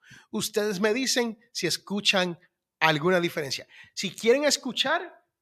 Ustedes me dicen si escuchan alguna diferencia. Si quieren escuchar,